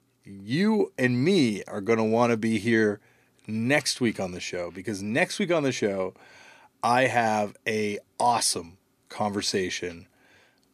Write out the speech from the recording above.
you and me are going to want to be here next week on the show because next week on the show I have a awesome conversation